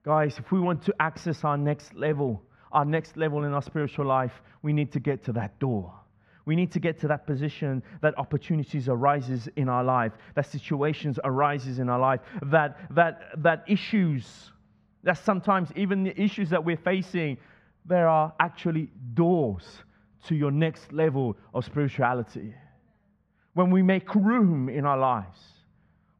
Guys, if we want to access our next level, our next level in our spiritual life, we need to get to that door we need to get to that position that opportunities arises in our life, that situations arises in our life, that, that, that issues, that sometimes even the issues that we're facing, there are actually doors to your next level of spirituality when we make room in our lives,